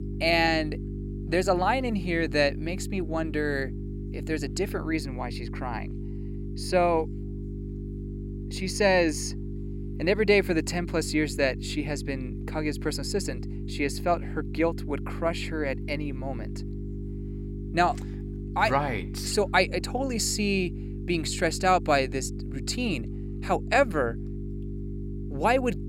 and there's a line in here that makes me wonder if there's a different reason why she's crying. So she says and every day for the 10 plus years that she has been kaguya's personal assistant she has felt her guilt would crush her at any moment now I, right so I, I totally see being stressed out by this routine however why would